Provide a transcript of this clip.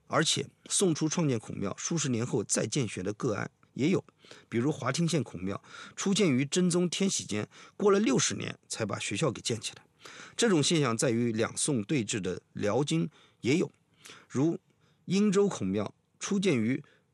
而且，宋初创建孔庙数十年后再建学的个案也有，比如华亭县孔庙初建于真宗天禧间，过了六十年才把学校给建起来。这种现象在于两宋对峙的辽金也有，如应州孔庙初建于